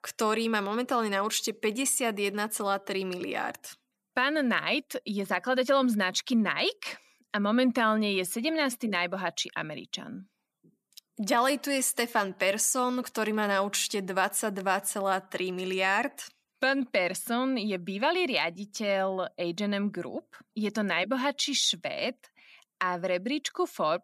ktorý má momentálne na určite 51,3 miliard. Pán Knight je zakladateľom značky Nike a momentálne je 17. najbohatší Američan. Ďalej tu je Stefan Persson, ktorý má na určite 22,3 miliard. Johan Person je bývalý riaditeľ Am H&M Group. Je to najbohatší švéd a v rebríčku